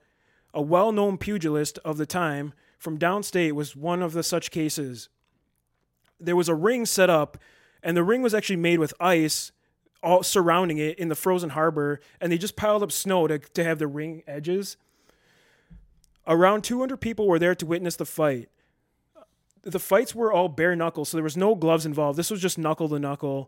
a well-known pugilist of the time from downstate was one of the such cases there was a ring set up and the ring was actually made with ice all surrounding it in the frozen harbor and they just piled up snow to, to have the ring edges around 200 people were there to witness the fight the fights were all bare knuckles, so there was no gloves involved. This was just knuckle to knuckle.